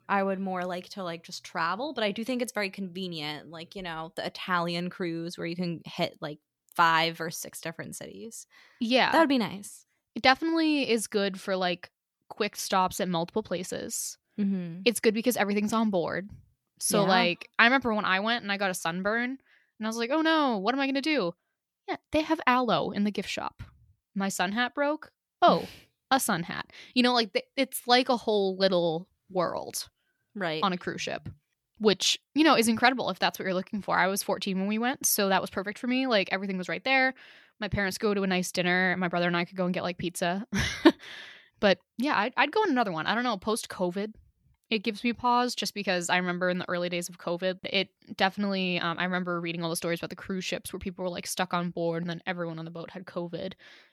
I would more like to like just travel, but I do think it's very convenient, like you know, the Italian cruise where you can hit like five or six different cities: Yeah, that would be nice. It definitely is good for like quick stops at multiple places. Mm-hmm. It's good because everything's on board. So yeah. like I remember when I went and I got a sunburn and I was like oh no what am I gonna do yeah they have aloe in the gift shop my sun hat broke oh a sun hat you know like it's like a whole little world right on a cruise ship which you know is incredible if that's what you're looking for I was 14 when we went so that was perfect for me like everything was right there my parents go to a nice dinner my brother and I could go and get like pizza but yeah I'd, I'd go in on another one I don't know post COVID it gives me pause just because i remember in the early days of covid it definitely um, i remember reading all the stories about the cruise ships where people were like stuck on board and then everyone on the boat had covid